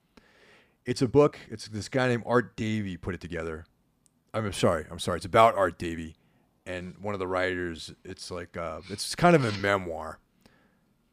it's a book it's this guy named art Davy put it together I'm sorry. I'm sorry. It's about Art Davey. And one of the writers, it's like, uh, it's kind of a memoir